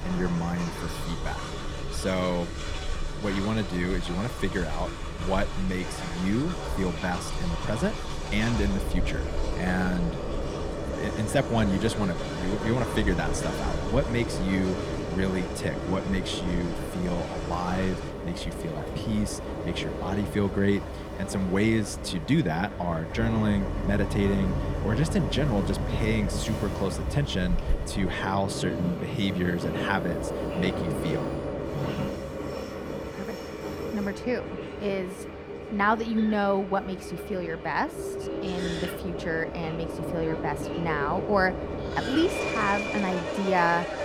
and your mind for feedback. So what you want to do is you want to figure out what makes you feel best in the present and in the future and in step one you just want to you, you want to figure that stuff out what makes you really tick what makes you feel alive makes you feel at peace makes your body feel great and some ways to do that are journaling meditating or just in general just paying super close attention to how certain behaviors and habits make you feel perfect number two is now that you know what makes you feel your best in the future and makes you feel your best now or at least have an idea